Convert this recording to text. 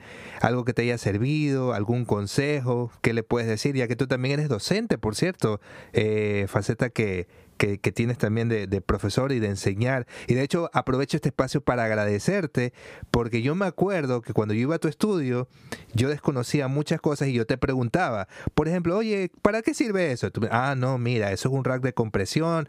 Algo que te haya servido, algún consejo, ¿qué le puedes decir? Ya que tú también eres docente, por cierto, eh, faceta que, que, que tienes también de, de profesor y de enseñar. Y de hecho, aprovecho este espacio para agradecerte, porque yo me acuerdo que cuando yo iba a tu estudio... Yo desconocía muchas cosas y yo te preguntaba, por ejemplo, oye, ¿para qué sirve eso? Ah, no, mira, eso es un rack de compresión,